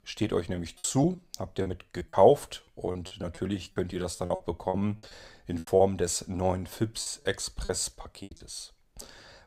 steht euch nämlich zu, habt ihr mit gekauft und natürlich könnt ihr das dann auch bekommen in Form des neuen FIPS Express-Paketes.